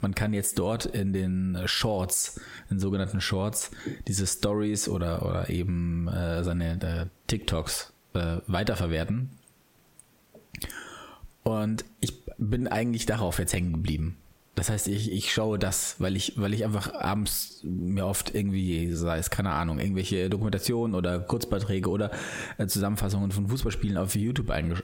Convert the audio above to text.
man kann jetzt dort in den Shorts, in sogenannten Shorts diese Stories oder oder eben äh, seine äh, TikToks äh, weiterverwerten. Und ich bin eigentlich darauf jetzt hängen geblieben. Das heißt, ich, ich schaue das, weil ich, weil ich einfach abends mir oft irgendwie, sei es keine Ahnung, irgendwelche Dokumentationen oder Kurzbeiträge oder äh, Zusammenfassungen von Fußballspielen auf YouTube ein, äh,